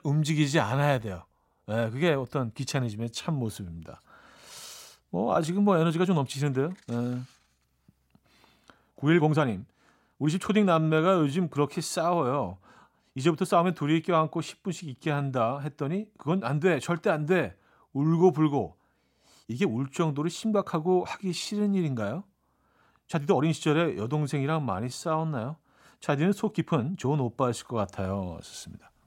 움직이지 않아야 돼요 네, 그게 어떤 귀차니즘의 참 모습입니다 뭐 아직은 뭐 에너지가 좀 넘치시는데요 에 네. (9104님) 우리집 초딩 남매가 요즘 그렇게 싸워요 이제부터 싸우면 둘이 껴안고 (10분씩) 있게 한다 했더니 그건 안돼 절대 안돼 울고불고 이게 울 정도로 심각하고 하기 싫은 일인가요 차디도 어린 시절에 여동생이랑 많이 싸웠나요 차디는 속깊은 좋은 오빠 하실 것 같아요 좋습니다